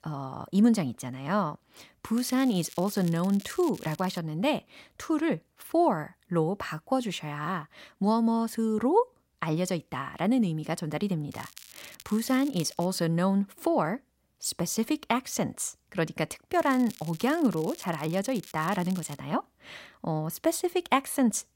어, 이 문장 있잖아요. 부산 is also known to 라고 하셨는데, to를 for로 바꿔주셔야, 무엇으로 알려져 있다라는 의미가 전달이 됩니다. 부산 is also known for specific accents. 그러니까 특별한 억양으로 잘 알려져 있다라는 거잖아요. 어, specific accents